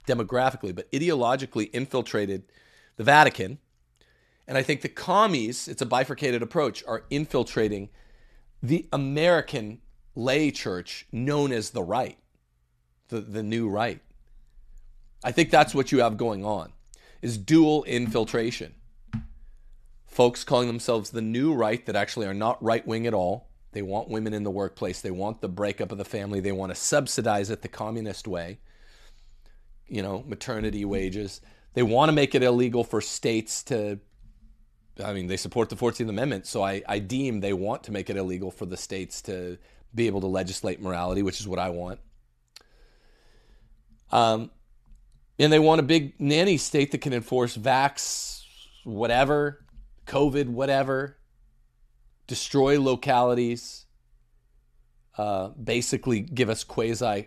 demographically, but ideologically infiltrated the vatican. and i think the commies, it's a bifurcated approach, are infiltrating the american lay church known as the right, the, the new right. i think that's what you have going on is dual infiltration. Folks calling themselves the new right that actually are not right-wing at all. They want women in the workplace. They want the breakup of the family. They want to subsidize it the communist way. You know, maternity wages. They want to make it illegal for states to... I mean, they support the 14th Amendment, so I, I deem they want to make it illegal for the states to be able to legislate morality, which is what I want. Um... And they want a big nanny state that can enforce Vax, whatever, COVID, whatever, destroy localities, uh, basically give us quasi